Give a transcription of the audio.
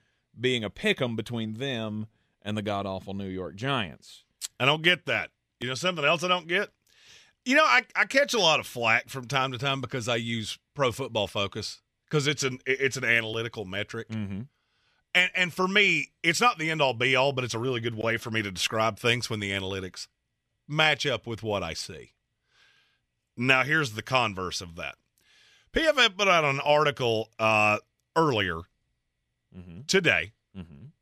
being a pick'em between them and the god awful New York Giants. I don't get that. You know something else I don't get. You know I I catch a lot of flack from time to time because I use pro football focus cuz it's an it's an analytical metric. mm mm-hmm. Mhm. And, and for me, it's not the end all be all, but it's a really good way for me to describe things when the analytics match up with what I see. Now, here's the converse of that. PFF put out an article uh, earlier mm-hmm. today mm-hmm.